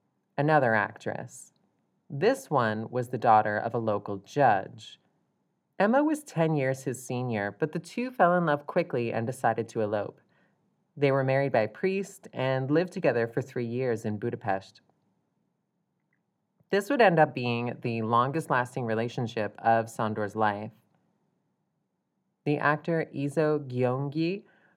another actress. This one was the daughter of a local judge. Emma was ten years his senior, but the two fell in love quickly and decided to elope. They were married by a priest and lived together for three years in Budapest. This would end up being the longest-lasting relationship of Sándor's life. The actor Izo Gyöngyi